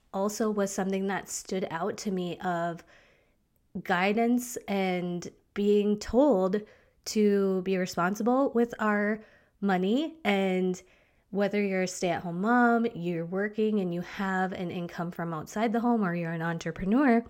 also was something that stood out to me of guidance and being told to be responsible with our money and whether you're a stay-at-home mom, you're working and you have an income from outside the home or you're an entrepreneur